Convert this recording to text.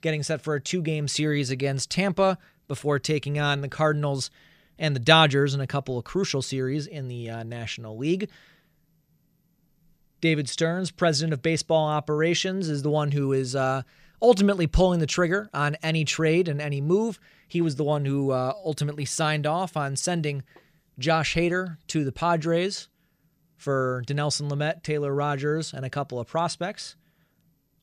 getting set for a two-game series against Tampa before taking on the Cardinals and the Dodgers in a couple of crucial series in the uh, National League. David Stearns, president of baseball operations, is the one who is uh, ultimately pulling the trigger on any trade and any move. He was the one who uh, ultimately signed off on sending Josh Hader to the Padres for danelson Lamette, taylor rogers and a couple of prospects